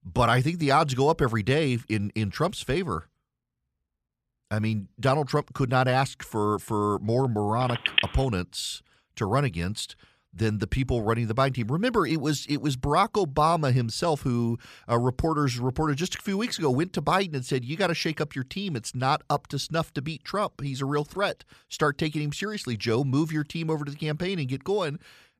But I think the odds go up every day in in Trump's favor. I mean, Donald Trump could not ask for for more moronic opponents to run against. Than the people running the Biden team. Remember, it was it was Barack Obama himself who uh, reporters reported just a few weeks ago went to Biden and said, "You got to shake up your team. It's not up to snuff to beat Trump. He's a real threat. Start taking him seriously." Joe, move your team over to the campaign and get going.